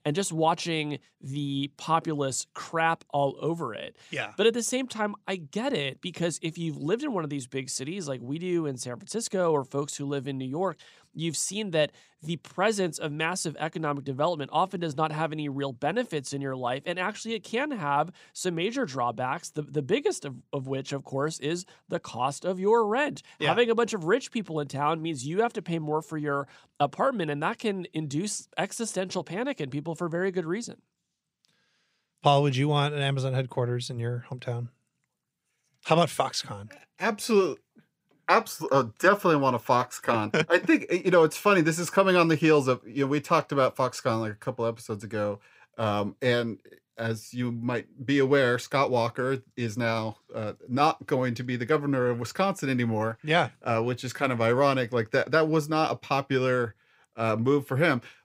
and just watching the populace crap all over it. Yeah. But at the same time, I get it because if you've lived in one of these big cities like we do in San Francisco or folks who live in New York, You've seen that the presence of massive economic development often does not have any real benefits in your life. And actually, it can have some major drawbacks, the, the biggest of, of which, of course, is the cost of your rent. Yeah. Having a bunch of rich people in town means you have to pay more for your apartment, and that can induce existential panic in people for very good reason. Paul, would you want an Amazon headquarters in your hometown? How about Foxconn? Absolutely. Absolutely, definitely want a Foxconn. I think you know, it's funny, this is coming on the heels of you know, we talked about Foxconn like a couple episodes ago. Um, and as you might be aware, Scott Walker is now uh, not going to be the governor of Wisconsin anymore, yeah, uh, which is kind of ironic. Like that, that was not a popular uh move for him,